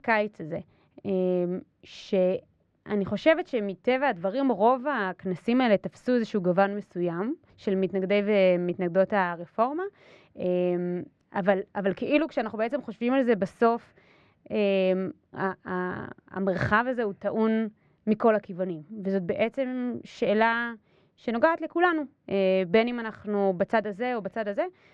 הזה, אה, ש... אני חושבת שמטבע הדברים, רוב הכנסים האלה תפסו איזשהו גוון מסוים של מתנגדי ומתנגדות הרפורמה, אבל, אבל כאילו כשאנחנו בעצם חושבים על זה, בסוף המרחב הזה הוא טעון מכל הכיוונים. וזאת בעצם שאלה שנוגעת לכולנו, בין אם אנחנו בצד הזה או בצד הזה,